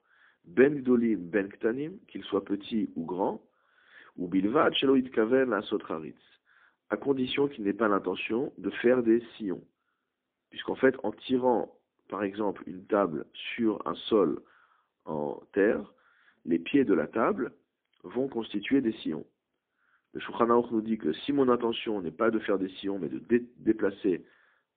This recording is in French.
Benkdolim benktanim, qu'il soit petit ou grand. Ou bilva tcheloit kaven la sotraritz. À condition qu'il n'ait pas l'intention de faire des sillons. Puisqu'en fait, en tirant, par exemple, une table sur un sol en terre, les pieds de la table vont constituer des sillons. Le Shouchanahouk nous dit que si mon intention n'est pas de faire des sillons, mais de dé- déplacer